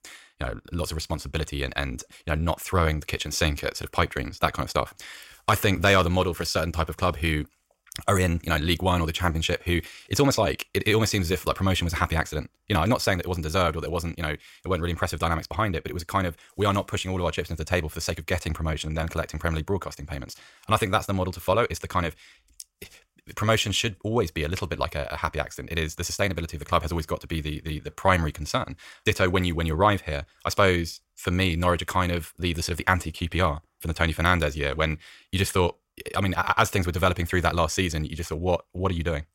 you know, lots of responsibility and, and you know, not throwing the kitchen sink at sort of pipe dreams, that kind of stuff. I think they are the model for a certain type of club who are in you know League One or the Championship. Who, it's almost like it. It almost seems as if like promotion was a happy accident. You know, I'm not saying that it wasn't deserved or that it wasn't you know. There weren't really impressive dynamics behind it, but it was a kind of, we are not pushing all of our chips into the table for the sake of getting promotion and then collecting Premier League broadcasting payments. And I think that's the model to follow. It's the kind of promotion should always be a little bit like a, a happy accident. It is the sustainability of the club has always got to be the, the, the primary concern. Ditto, when you, when you arrive here, I suppose for me, Norwich are kind of the, the sort of the anti QPR. From the Tony Fernandez year, when you just thought, I mean, as things were developing through that last season, you just thought, what, what are you doing?